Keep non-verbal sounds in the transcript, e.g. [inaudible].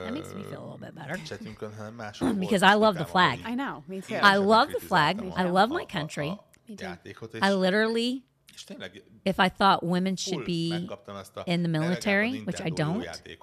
That makes me feel a little bit better. [laughs] [clears throat] because I love the flag. I know. Me too. I love the flag. Me too. I love my country. Me too i literally if i thought women should be in the military which i don't